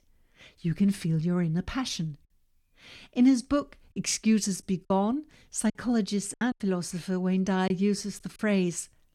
You can feel your inner passion. In his book Excuses Begone, psychologist and philosopher Wayne Dyer uses the phrase